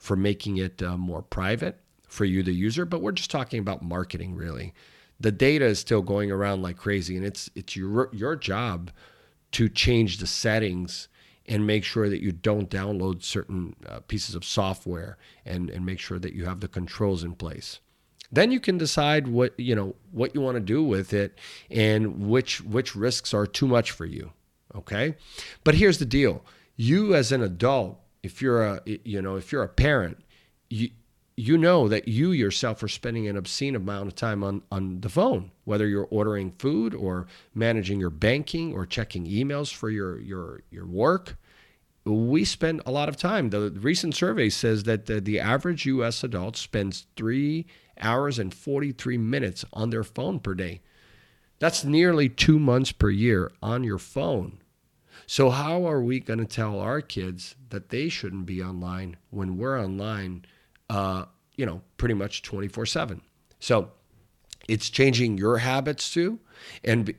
for making it uh, more private for you, the user. But we're just talking about marketing, really. The data is still going around like crazy, and it's, it's your, your job to change the settings and make sure that you don't download certain uh, pieces of software and, and make sure that you have the controls in place. Then you can decide what you, know, you want to do with it and which, which risks are too much for you. Okay. But here's the deal. You, as an adult, if you're a, you know, if you're a parent, you, you know that you yourself are spending an obscene amount of time on, on the phone, whether you're ordering food or managing your banking or checking emails for your, your, your work. We spend a lot of time. The recent survey says that the, the average US adult spends three hours and 43 minutes on their phone per day. That's nearly two months per year on your phone so how are we going to tell our kids that they shouldn't be online when we're online uh, you know pretty much 24 7 so it's changing your habits too and